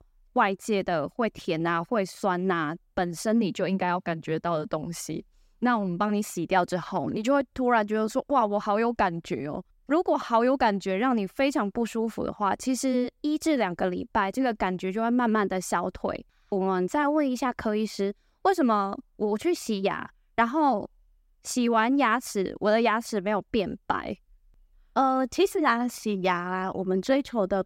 外界的会甜啊、会酸呐、啊，本身你就应该要感觉到的东西。那我们帮你洗掉之后，你就会突然觉得说：“哇，我好有感觉哦！”如果好有感觉让你非常不舒服的话，其实一至两个礼拜，这个感觉就会慢慢的消退。我们再问一下柯医师，为什么我去洗牙，然后洗完牙齿，我的牙齿没有变白？呃，其实啊，洗牙啊，我们追求的